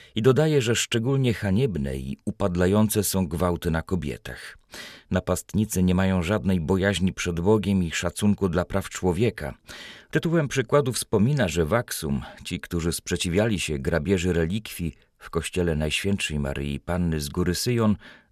i dodaje, że szczególnie haniebne i upadlające są gwałty na kobietach. Napastnicy nie mają żadnej bojaźni przed Bogiem i szacunku dla praw człowieka. Tytułem przykładu wspomina, że Waxum, ci, którzy sprzeciwiali się grabieży relikwii, w kościele Najświętszej Maryi Panny z Góry Syjon